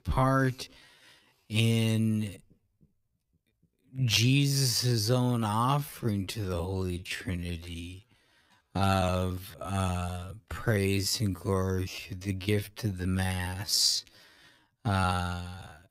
part in jesus' own offering to the holy trinity of uh, praise and glory through the gift of the mass